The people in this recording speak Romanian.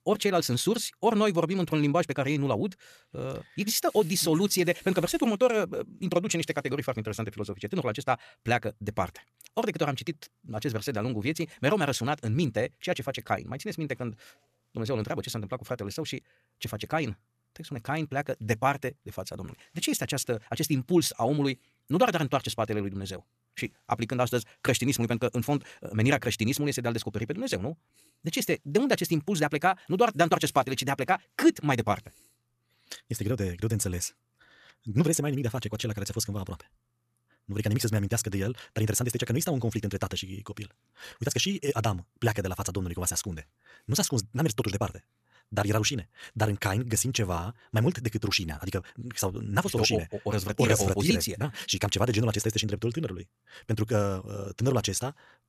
ceilalți sunt surzi, ori noi vorbim într-un limbaj pe care ei nu-l aud, există o disoluție de. Pentru că versetul următor introduce niște categorii foarte interesante filozofice. Tânărul acesta pleacă departe. Ori de câte ori am citit acest verset de-a lungul vieții, mereu mi-a răsunat în minte ceea ce face Cain. Mai țineți minte când. Dumnezeu îl întreabă ce s-a întâmplat cu fratele său și ce face Cain. Trebuie să spune, Cain pleacă departe de fața Domnului. De ce este această, acest impuls a omului, nu doar dar întoarce spatele lui Dumnezeu și aplicând astăzi creștinismului, pentru că în fond menirea creștinismului este de a-l descoperi pe Dumnezeu, nu? De ce este? De unde acest impuls de a pleca, nu doar de a întoarce spatele, ci de a pleca cât mai departe? Este greu de. greu de înțeles. Nu vrei să mai ai nimic de a face cu acela care ți-a fost cândva aproape. Nu vrei ca nimic să-ți mai amintească de el, dar interesant este ceea că nu există un conflict între tată și copil. Uitați că și Adam pleacă de la fața domnului cumva, se ascunde. Nu s-a ascuns, n-a mers totuși departe. Dar era rușine. Dar în Cain găsim ceva. Mai mult decât rușinea. Adică. sau N-a fost este o rușine. O, o, o răzvrătire. O răzvrătire. Da. Și cam ceva de genul acesta este și în dreptul tânărului. Pentru că tânărul acesta